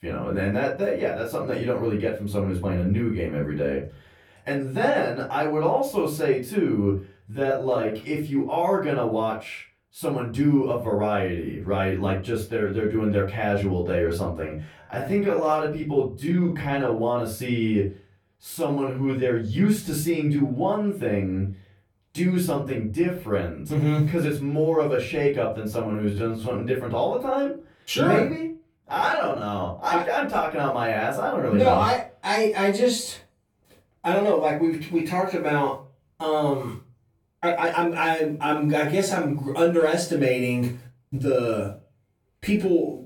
you know. And and that that yeah, that's something that you don't really get from someone who's playing a new game every day. And then I would also say too that like if you are gonna watch someone do a variety, right? Like just they're they're doing their casual day or something. I think a lot of people do kind of want to see someone who they're used to seeing do one thing do something different because mm-hmm. it's more of a shakeup than someone who's done something different all the time. Sure. Maybe. I don't know. I, I, I'm talking out my ass. I don't really no, know. I, I I just, I don't know. Like we've, we talked about, um, I, am I, I'm, I, I'm, I guess I'm gr- underestimating the